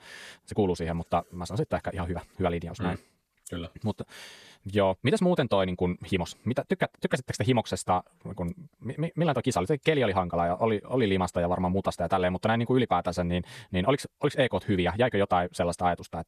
se kuuluu siihen, mutta mä sanoisin, että ehkä ihan hyvä, hyvä linjaus mm-hmm. näin. Kyllä. Mutta joo, mitäs muuten toi niin kuin himos? Mitä, tykkä, tykkäsittekö sitä himoksesta millainen toi kisa oli, keli oli hankala ja oli, oli limasta ja varmaan mutasta ja tälleen, mutta näin niin kuin ylipäätänsä, niin, niin oliko EK hyviä, jäikö jotain sellaista ajatusta,